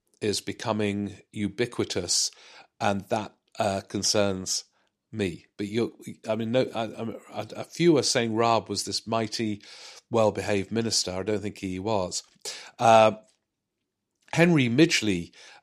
is becoming ubiquitous and that, uh, concerns me, but you I mean, no, I, I, I, a few are saying Rob was this mighty well-behaved minister. I don't think he was, uh, Henry Midgley,